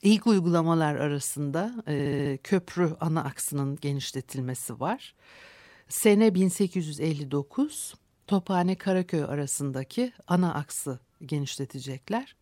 İlk uygulamalar arasında köprü ana aksının genişletilmesi var. Sene 1859 Tophane Karaköy arasındaki ana aksı genişletecekler.